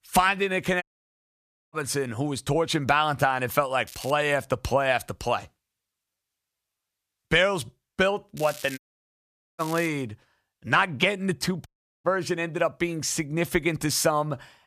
Finding a connection Robinson, who was torching Ballantyne, it felt like play after play after play. Barrels built what the 19 7 lead, not getting the two point conversion ended up being significant to some.